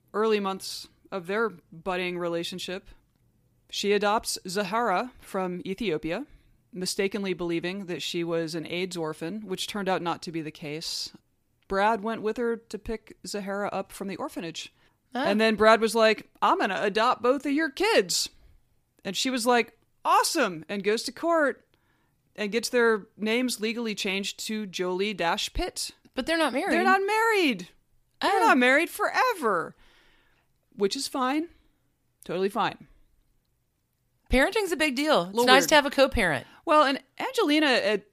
early months. Of their budding relationship. She adopts Zahara from Ethiopia, mistakenly believing that she was an AIDS orphan, which turned out not to be the case. Brad went with her to pick Zahara up from the orphanage. Oh. And then Brad was like, I'm gonna adopt both of your kids. And she was like, awesome. And goes to court and gets their names legally changed to Jolie Dash Pitt. But they're not married. They're not married. Oh. They're not married forever which is fine. Totally fine. Parenting's a big deal. It's nice to have a co-parent. Well, and Angelina at